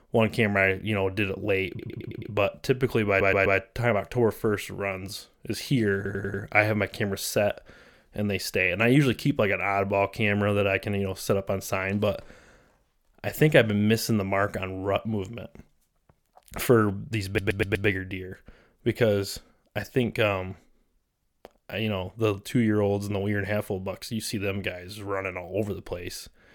one camera i you know did it late but typically by time october first runs is here i have my camera set and they stay and i usually keep like an oddball camera that i can you know set up on sign but i think i've been missing the mark on rut movement for these bigger deer because i think um you know, the two-year-olds and the weird half-old bucks, you see them guys running all over the place.